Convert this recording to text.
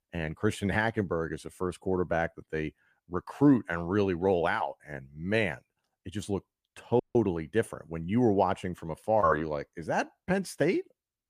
and Christian Hackenberg is the first quarterback that they recruit and really roll out and man it just looked Totally different. When you were watching from afar, you like, is that Penn State?